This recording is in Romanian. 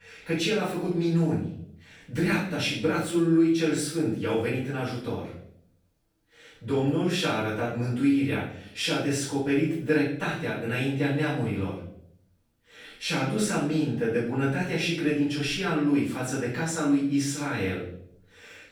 căci el a făcut minuni. Dreapta și brațul lui cel sfânt i-au venit în ajutor. Domnul și-a arătat mântuirea, și-a descoperit dreptatea înaintea neamurilor, și-a adus aminte de bunătatea și credincioșia lui față de casa lui Israel